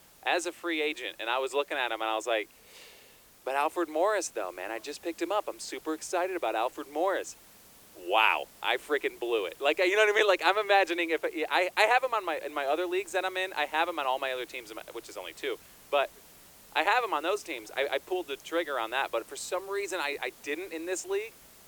as a free agent, and I was looking at him, and I was like, but Alfred Morris, though, man, I just picked him up. I'm super excited about Alfred Morris. Wow, I freaking blew it! Like you know what I mean? Like I'm imagining if I, I, I have him on my in my other leagues that I'm in, I have him on all my other teams, in my, which is only two, but I have him on those teams. I, I pulled the trigger on that, but for some reason I, I didn't in this league,